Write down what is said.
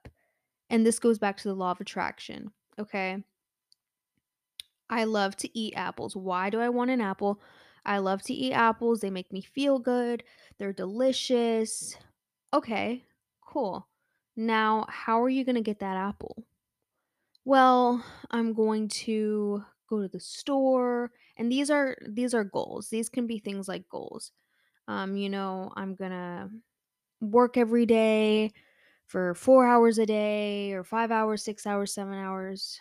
And this goes back to the law of attraction. Okay. I love to eat apples. Why do I want an apple? I love to eat apples. They make me feel good, they're delicious. Okay, cool. Now, how are you going to get that apple? Well, I'm going to. Go to the store, and these are these are goals. These can be things like goals. Um, you know, I'm gonna work every day for four hours a day, or five hours, six hours, seven hours.